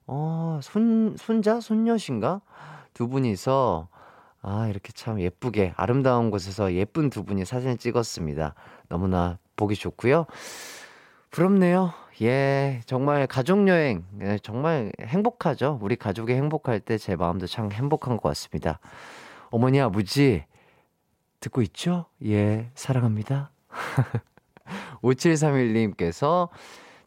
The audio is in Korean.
어 손, 손자 손녀신가 두 분이서 아 이렇게 참 예쁘게 아름다운 곳에서 예쁜 두 분이 사진을 찍었습니다 너무나 보기 좋구요. 부럽네요. 예, 정말 가족여행. 예, 정말 행복하죠? 우리 가족이 행복할 때제 마음도 참 행복한 것 같습니다. 어머니야, 무지? 듣고 있죠? 예, 사랑합니다. 5731님께서